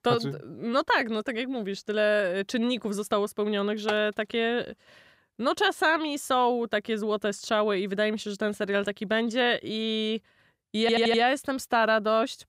To, znaczy... No tak, no tak jak mówisz, tyle czynników zostało spełnionych, że takie. No czasami są takie złote strzały i wydaje mi się, że ten serial taki będzie i ja jestem stara dość,